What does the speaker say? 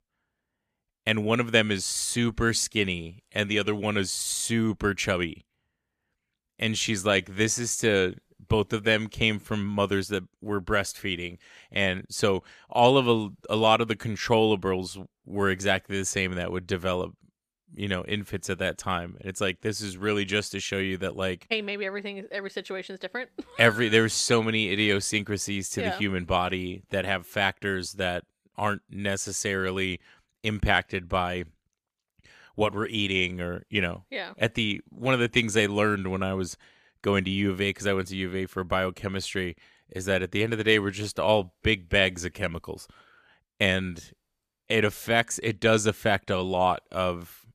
And one of them is super skinny and the other one is super chubby. And she's like, this is to both of them came from mothers that were breastfeeding. And so, all of a, a lot of the controllables were exactly the same that would develop, you know, infants at that time. And it's like, this is really just to show you that, like, hey, maybe everything, every situation is different. every, there's so many idiosyncrasies to yeah. the human body that have factors that aren't necessarily impacted by what we're eating or you know yeah at the one of the things i learned when i was going to uva because i went to uva for biochemistry is that at the end of the day we're just all big bags of chemicals and it affects it does affect a lot of